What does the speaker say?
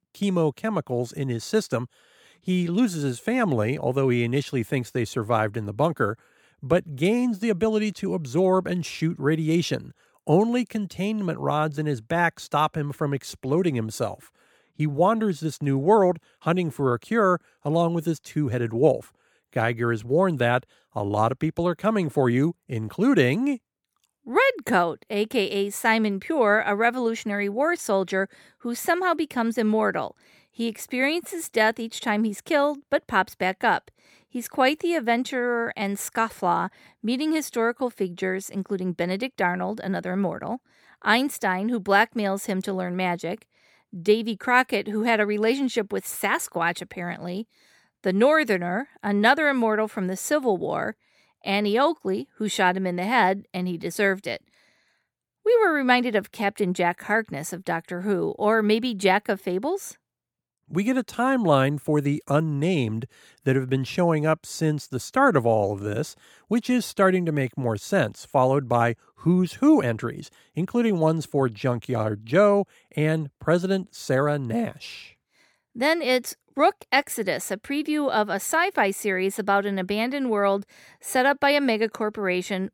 chemochemicals in his system. He loses his family, although he initially thinks they survived in the bunker, but gains the ability to absorb and shoot radiation. Only containment rods in his back stop him from exploding himself. He wanders this new world, hunting for a cure, along with his two headed wolf. Geiger is warned that a lot of people are coming for you, including Redcoat, aka Simon Pure, a Revolutionary War soldier who somehow becomes immortal. He experiences death each time he's killed, but pops back up. He's quite the adventurer and scofflaw, meeting historical figures, including Benedict Arnold, another immortal; Einstein who blackmails him to learn magic; Davy Crockett, who had a relationship with Sasquatch, apparently, the Northerner, another immortal from the Civil War, Annie Oakley, who shot him in the head, and he deserved it. We were reminded of Captain Jack Harkness of Doctor Who, or maybe Jack of Fables? We get a timeline for the unnamed that have been showing up since the start of all of this which is starting to make more sense followed by who's who entries including ones for Junkyard Joe and President Sarah Nash. Then it's Rook Exodus a preview of a sci-fi series about an abandoned world set up by a mega corporation